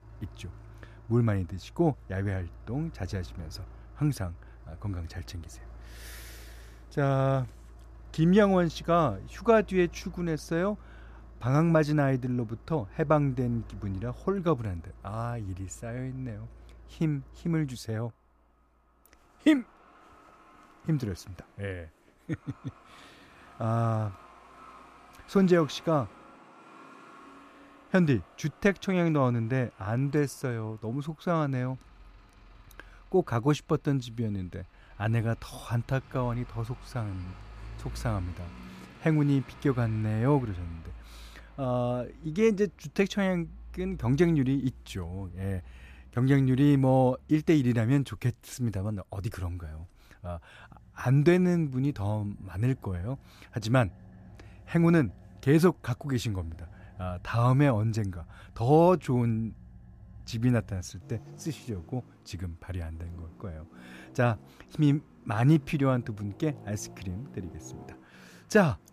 있죠. 물 많이 드시고 야외 활동 자제하시면서 항상 건강 잘 챙기세요. 자, 김영원 씨가 휴가 뒤에 출근했어요. 방학 맞은 아이들로부터 해방된 기분이라 홀가분한데 아 일이 쌓여 있네요. 힘 힘을 주세요. 힘 힘들었습니다. 예. 네. 아 손재혁 씨가 현디, 주택 청약 넣었는데, 안 됐어요. 너무 속상하네요. 꼭 가고 싶었던 집이었는데, 아내가 더안타까워니더 속상, 속상합니다. 행운이 비껴갔네요 그러셨는데, 아, 이게 이제 주택 청약은 경쟁률이 있죠. 예, 경쟁률이 뭐 1대1이라면 좋겠습니다만, 어디 그런가요? 아, 안 되는 분이 더 많을 거예요. 하지만, 행운은 계속 갖고 계신 겁니다. 아, 다음에 언젠가 더 좋은 집이 나타났을 때 쓰시려고 지금 발휘 안된걸 거예요. 자, 힘이 많이 필요한 두 분께 아이스크림 드리겠습니다. 자,